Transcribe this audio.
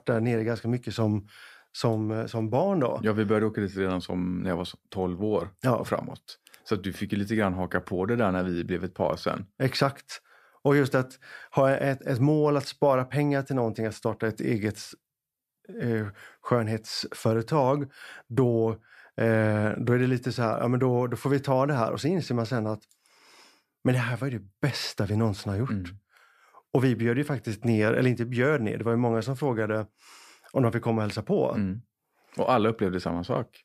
där nere ganska mycket som, som, som barn då. Ja, vi började åka dit redan som när jag var 12 år ja. framåt. Så att du fick ju lite grann haka på det där när vi blev ett par sen. Exakt. Och just att ha ett, ett mål att spara pengar till någonting, att starta ett eget eh, skönhetsföretag. Då, eh, då är det lite så här, ja, men då, då får vi ta det här. Och så inser man sen att men det här var ju det bästa vi någonsin har gjort. Mm. Och vi bjöd ju faktiskt ner, eller inte bjöd ner, det var ju många som frågade om de fick komma och hälsa på. Mm. Och alla upplevde samma sak?